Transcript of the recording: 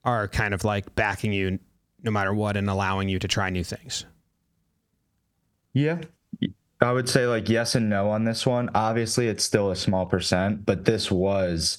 are kind of like backing you no matter what and allowing you to try new things. Yeah i would say like yes and no on this one obviously it's still a small percent but this was